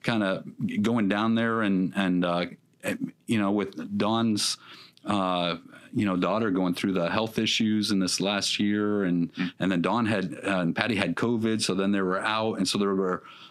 kind of going down there, and and uh, you know, with Don's uh, you know daughter going through the health issues in this last year, and yeah. and then Don had uh, and Patty had COVID, so then they were out, and so there were